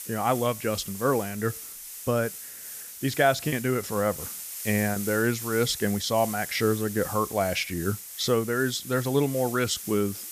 you know, I love Justin Verlander, but. These guys can't do it forever, and there is risk. And we saw Max Scherzer get hurt last year, so there's there's a little more risk with